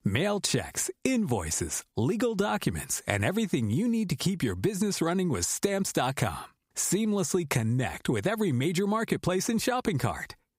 Mail checks, invoices, legal documents, and everything you need to keep your business running with Stamps.com seamlessly connect with every major marketplace and shopping cart.